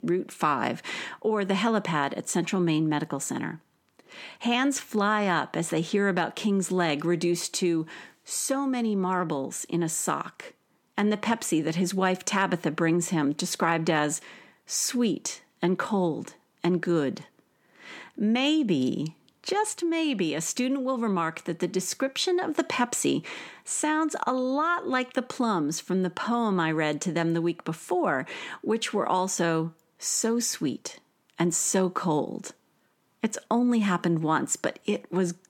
Route 5, or the helipad at Central Maine Medical Center. Hands fly up as they hear about King's leg reduced to so many marbles in a sock, and the Pepsi that his wife Tabitha brings him described as sweet and cold and good. Maybe, just maybe, a student will remark that the description of the Pepsi sounds a lot like the plums from the poem I read to them the week before, which were also so sweet and so cold. It's only happened once, but it was